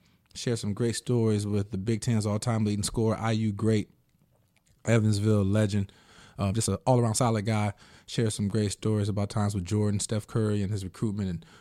Share some great stories with the Big Ten's all time leading scorer, IU Great, Evansville legend, uh, just an all around solid guy. Share some great stories about times with Jordan, Steph Curry, and his recruitment and